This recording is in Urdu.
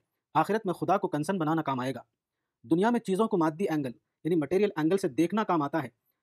آخرت میں خدا کو کنسن بنانا کام آئے گا دنیا میں چیزوں کو مادی اینگل یعنی مٹیریل اینگل سے دیکھنا کام آتا ہے